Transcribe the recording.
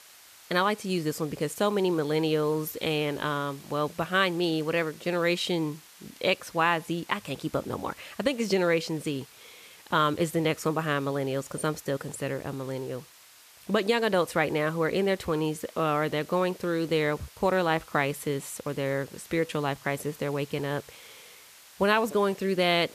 And I like to use this one because so many millennials and, um, well, behind me, whatever generation. X, Y, Z, I can't keep up no more. I think it's Generation Z um, is the next one behind millennials because I'm still considered a millennial. But young adults right now who are in their 20s or they're going through their quarter life crisis or their spiritual life crisis, they're waking up. When I was going through that,